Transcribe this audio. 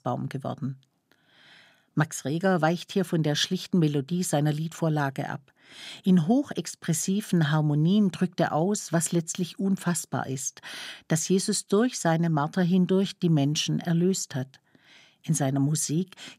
geworden. Max Reger weicht hier von der schlichten Melodie seiner Liedvorlage ab. In hochexpressiven Harmonien drückt er aus, was letztlich unfassbar ist, dass Jesus durch seine Marter hindurch die Menschen erlöst hat. In seiner Musik